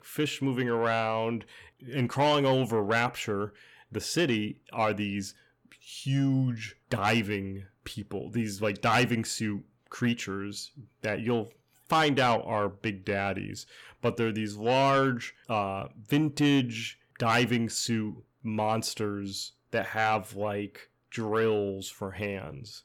fish moving around and crawling over rapture the city are these huge diving people these like diving suit creatures that you'll find out our big daddies but they're these large uh vintage diving suit monsters that have like drills for hands